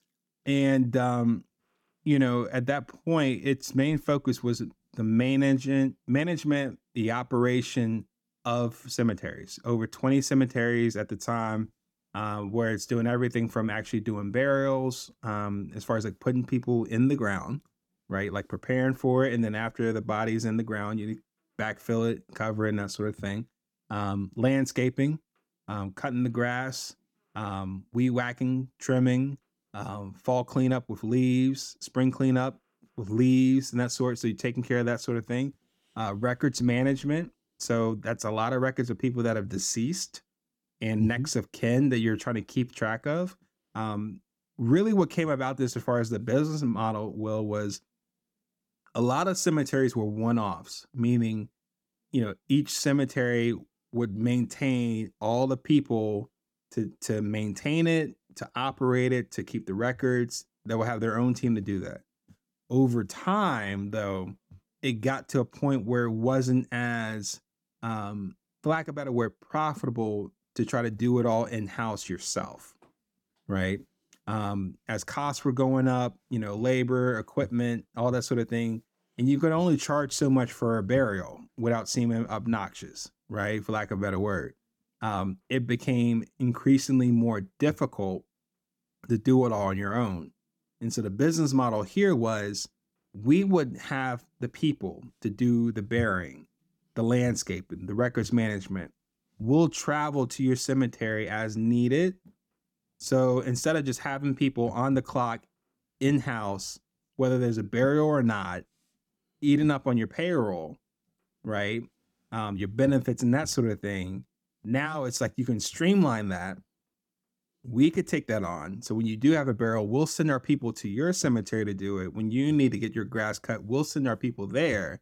and um, you know at that point its main focus was the management, management, the operation of cemeteries. Over twenty cemeteries at the time, uh, where it's doing everything from actually doing burials, um, as far as like putting people in the ground. Right, like preparing for it. And then after the body's in the ground, you backfill it, cover it, and that sort of thing. Um, Landscaping, um, cutting the grass, um, wee whacking, trimming, um, fall cleanup with leaves, spring cleanup with leaves, and that sort. So you're taking care of that sort of thing. Uh, Records management. So that's a lot of records of people that have deceased and next of kin that you're trying to keep track of. Um, Really, what came about this as far as the business model, Will, was. A lot of cemeteries were one-offs, meaning, you know, each cemetery would maintain all the people to to maintain it, to operate it, to keep the records. They will have their own team to do that. Over time, though, it got to a point where it wasn't as um, for lack of a better word, profitable to try to do it all in-house yourself, right? Um, as costs were going up, you know, labor, equipment, all that sort of thing, and you could only charge so much for a burial without seeming obnoxious, right? For lack of a better word, um, it became increasingly more difficult to do it all on your own. And so the business model here was we would have the people to do the bearing, the landscaping, the records management. We'll travel to your cemetery as needed. So instead of just having people on the clock in house, whether there's a burial or not, eating up on your payroll, right? Um, your benefits and that sort of thing. Now it's like you can streamline that. We could take that on. So when you do have a burial, we'll send our people to your cemetery to do it. When you need to get your grass cut, we'll send our people there.